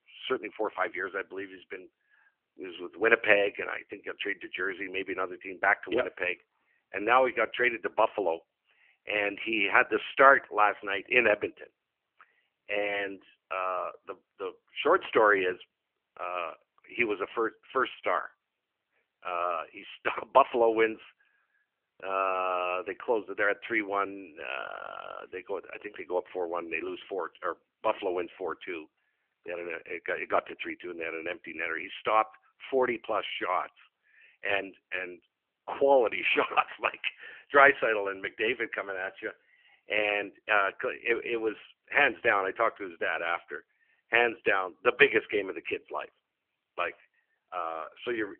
certainly four or five years I believe he's been he was with Winnipeg and I think he got traded to Jersey maybe another team back to yep. Winnipeg and now he got traded to Buffalo and he had the start last night in Edmonton and uh the the short story is uh he was a fir- first star uh he st- Buffalo wins uh they closed they're at three one uh they go i think they go up four one they lose four or buffalo wins four two they had an it got, it got to three two and they had an empty netter he stopped 40 plus shots and and quality shots like dry and mcdavid coming at you and uh it, it was hands down i talked to his dad after hands down the biggest game of the kid's life like uh, so you